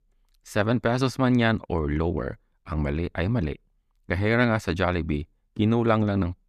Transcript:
7 pesos man yan or lower, ang mali ay mali. Kahira nga sa Jollibee, kinulang lang ng